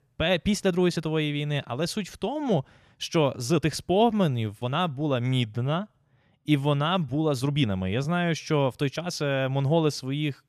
після Другої світової війни, але суть в тому, що з тих споменів вона була мідна. І вона була з рубінами. Я знаю, що в той час монголи своїх